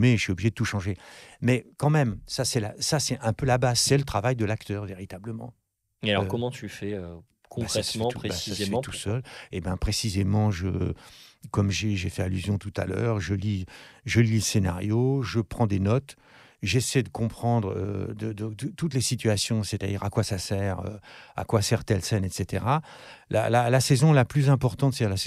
suis obligé de tout changer. Mais quand même, ça c'est la, ça c'est un peu la base, c'est le travail de l'acteur véritablement. Et alors euh, comment tu fais euh, concrètement bah précisément bah se tout seul Eh bien précisément, je, comme j'ai j'ai fait allusion tout à l'heure, je lis je lis le scénario, je prends des notes j'essaie de comprendre euh, de, de, de, toutes les situations, c'est-à-dire à quoi ça sert euh, à quoi sert telle scène, etc la, la, la saison la plus importante c'est la